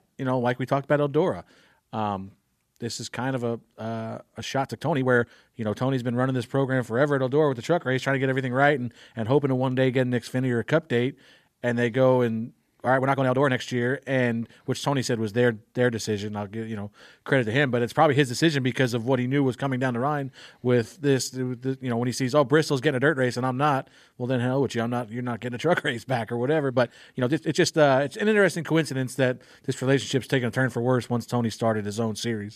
you know, like we talked about Eldora, um, this is kind of a uh, a shot to Tony, where you know Tony's been running this program forever at Eldora with the truck He's trying to get everything right and and hoping to one day get Nick's Xfinity or a Cup date, and they go and all right, we're not going to eldora next year, and which tony said was their, their decision, i'll give you know credit to him, but it's probably his decision because of what he knew was coming down the line with this, with this you know, when he sees oh, bristol's getting a dirt race and i'm not, well then hell with you, I'm not, you're not getting a truck race back or whatever, but, you know, this, it's just, uh, it's an interesting coincidence that this relationship's taken a turn for worse once tony started his own